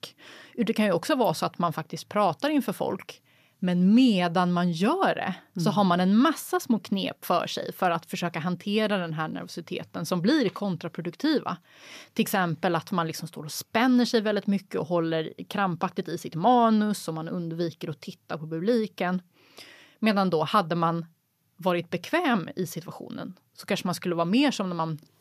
Det kan ju också vara så att man faktiskt pratar inför folk men medan man gör det mm. så har man en massa små knep för sig för att försöka hantera den här nervositeten som blir kontraproduktiva. Till exempel att man liksom står och spänner sig väldigt mycket och håller krampaktigt i sitt manus och man undviker att titta på publiken. Medan då, hade man varit bekväm i situationen så kanske man skulle vara mer som när man